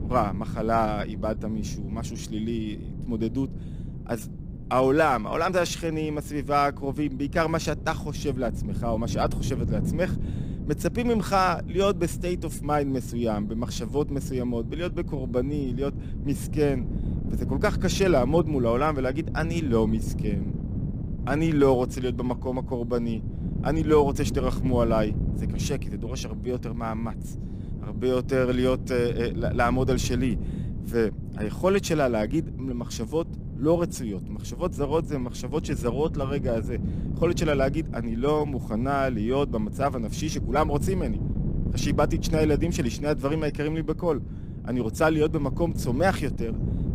רע, מחלה, איבדת מישהו, משהו שלילי, התמודדות, אז העולם, העולם זה השכנים, הסביבה, הקרובים, בעיקר מה שאתה חושב לעצמך או מה שאת חושבת לעצמך, מצפים ממך להיות בסטייט אוף מיינד מסוים, במחשבות מסוימות, בלהיות בקורבני, להיות מסכן, וזה כל כך קשה לעמוד מול העולם ולהגיד, אני לא מסכן. אני לא רוצה להיות במקום הקורבני, אני לא רוצה שתרחמו עליי. זה קשה, כי זה דורש הרבה יותר מאמץ, הרבה יותר להיות, אה, אה, לעמוד על שלי. והיכולת שלה להגיד מחשבות לא רצויות, מחשבות זרות זה מחשבות שזרות לרגע הזה. היכולת שלה להגיד, אני לא מוכנה להיות במצב הנפשי שכולם רוצים ממני. אחרי שאיבדתי את שני הילדים שלי, שני הדברים העיקריים לי בכל. אני רוצה להיות במקום צומח יותר,